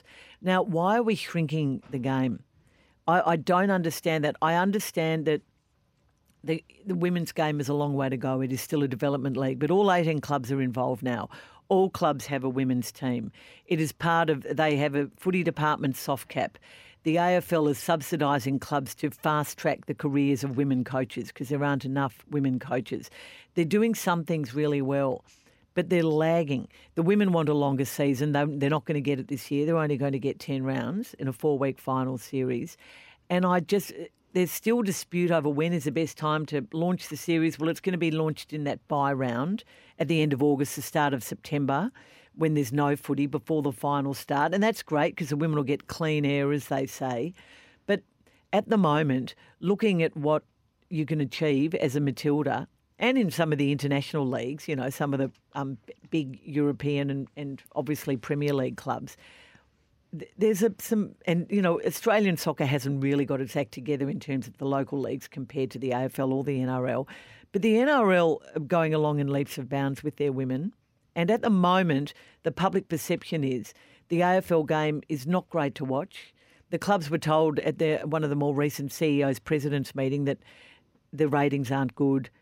Now, why are we shrinking the game? I, I don't understand that. I understand that. The the women's game is a long way to go. It is still a development league, but all eighteen clubs are involved now. All clubs have a women's team. It is part of they have a footy department soft cap. The AFL is subsidising clubs to fast track the careers of women coaches because there aren't enough women coaches. They're doing some things really well, but they're lagging. The women want a longer season. They're not going to get it this year. They're only going to get ten rounds in a four week final series, and I just. There's still dispute over when is the best time to launch the series. Well, it's going to be launched in that bye round at the end of August, the start of September, when there's no footy before the final start. And that's great because the women will get clean air, as they say. But at the moment, looking at what you can achieve as a Matilda and in some of the international leagues, you know, some of the um, big European and, and obviously Premier League clubs. There's a some and you know, Australian soccer hasn't really got its act together in terms of the local leagues compared to the AFL or the NRL. But the NRL are going along in leaps of bounds with their women. And at the moment, the public perception is the AFL game is not great to watch. The clubs were told at their one of the more recent CEO's presidents' meeting that the ratings aren't good,